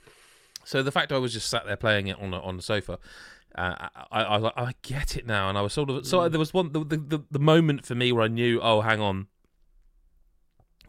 So the fact I was just sat there playing it on a, on the sofa, uh, I, I, I I get it now, and I was sort of mm. so there was one the the, the the moment for me where I knew oh hang on.